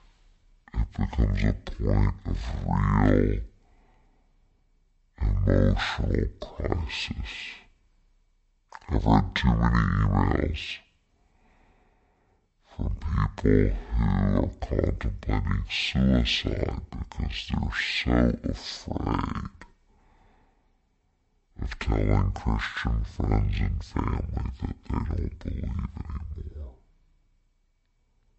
it becomes a point of real emotional crisis. I've read too many emails from people who are contemplating suicide because they're so afraid. Of telling Christian friends and family that they don't believe anymore.